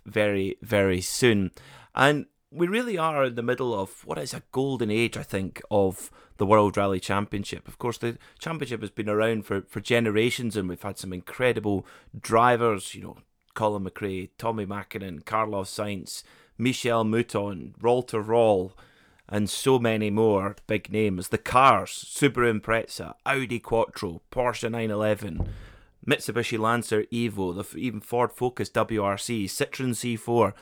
very very soon and we really are in the middle of what is a golden age, I think, of the World Rally Championship. Of course, the championship has been around for, for generations and we've had some incredible drivers, you know, Colin McRae, Tommy Mackinnon, Carlos Sainz, Michel Mouton, Walter Rall and so many more big names. The cars, Subaru Impreza, Audi Quattro, Porsche 911. Mitsubishi Lancer Evo, the even Ford Focus WRC, Citroen C4,